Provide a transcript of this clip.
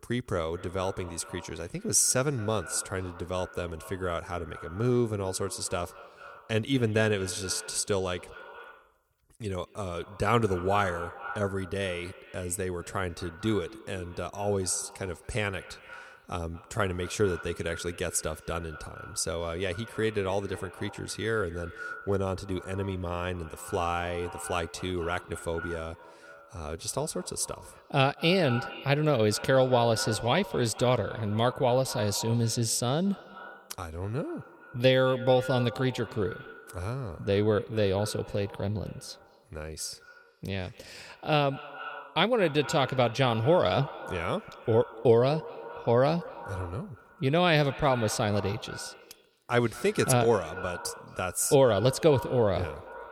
pre pro developing these creatures. I think it was seven months trying to develop them and figure out how to make a move and all sorts of stuff. And even then, it was just still like, you know, uh, down to the wire every day as they were trying to do it and uh, always kind of panicked. Um, trying to make sure that they could actually get stuff done in time. So uh, yeah, he created all the different creatures here, and then went on to do Enemy Mine and the Fly, the Fly Two, Arachnophobia, uh, just all sorts of stuff. Uh, and I don't know—is Carol Wallace his wife or his daughter? And Mark Wallace, I assume, is his son. I don't know. They're both on the Creature Crew. Ah, they were. They also played Gremlins. Nice. Yeah. Um, I wanted to talk about John Hora. Yeah. Or Aura. Hora? I don't know. You know, I have a problem with silent ages. I would think it's uh, Aura, but that's Aura. Let's go with Aura. Yeah.